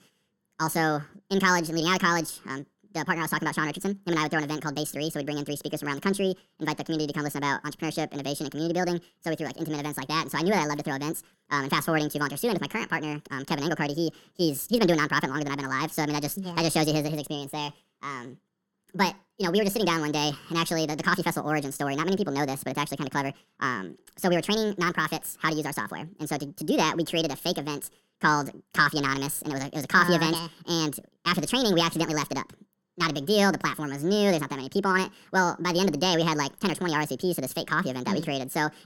Also in college and leading out of college, um, the partner I was talking about Sean Richardson, him and I would throw an event called Base three. so we'd bring in three speakers from around the country, invite the community to come listen about entrepreneurship, innovation, and community building. So we threw like intimate events like that. And so I knew that I loved to throw events um, and fast forwarding to volunteer student with my current partner, um, Kevin Engelkarty. He, he's, he's been doing nonprofit longer than I've been alive. So, I mean, that just, yeah. that just shows you his, his experience there. Um, but, you know, we were just sitting down one day and actually the, the coffee festival origin story, not many people know this, but it's actually kind of clever. Um, so we were training nonprofits how to use our software. And so to, to do that, we created a fake event called Coffee Anonymous. And it was a it was a coffee oh, event. Okay. And after the training, we accidentally left it up. Not a big deal. The platform was new. There's not that many people on it. Well, by the end of the day, we had like 10 or 20 RSVPs to this fake coffee event that mm-hmm. we created. So